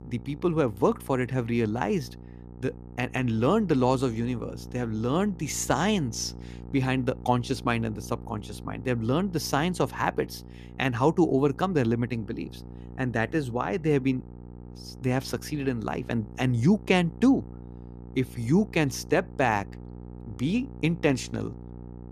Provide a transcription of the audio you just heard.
the people who have worked for it have realized the and, and learned the laws of universe they have learned the science behind the conscious mind and the subconscious mind they have learned the science of habits and how to overcome their limiting beliefs and that is why they have been they have succeeded in life and and you can too if you can step back be intentional